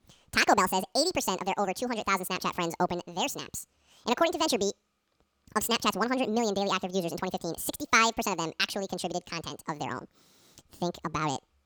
Taco Bell says 80% of their over 200,000 Snapchat friends open their snaps. And according to VentureBeat, of Snapchat's 100 million daily active users in 2015, 65% of them actually contributed content of their own. Think about it.